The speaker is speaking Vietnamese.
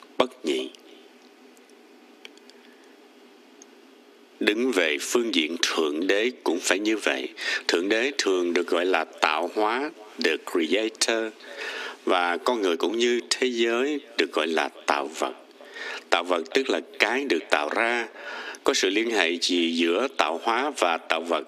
bất nhị. Đứng về phương diện thượng đế cũng phải như vậy. Thượng đế thường được gọi là tạo hóa, the creator, và con người cũng như thế giới được gọi là tạo vật tạo vật tức là cái được tạo ra có sự liên hệ gì giữa tạo hóa và tạo